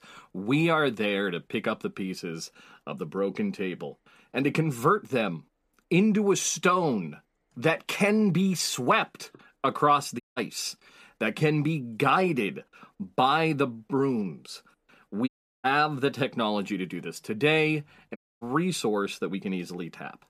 we are there to pick up the pieces of the broken table and to convert them into a stone that can be swept across the ice, that can be guided by the brooms. We have the technology to do this today, and resource that we can easily tap.